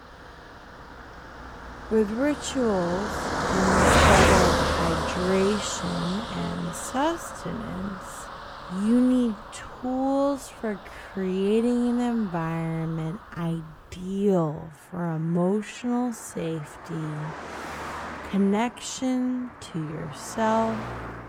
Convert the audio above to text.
With rituals, instead of hydration and sustenance, you need tools for creating an environment ideal for emotional safety, connection to yourself,